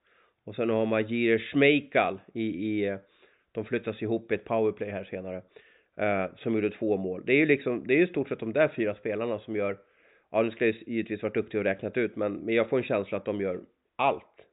Och sen har man Jire i i de flyttas ihop i ett powerplay här senare. Som gjorde två mål. Det är ju i stort sett de där fyra spelarna som gör... Ja, nu skulle jag givetvis varit duktig och räknat ut, men jag får en känsla att de gör allt